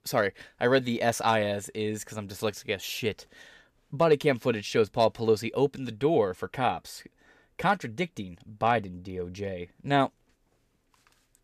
sorry, I read the S I S is because I'm dyslexic as shit. Body cam footage shows Paul Pelosi opened the door for cops, contradicting Biden DOJ. Now,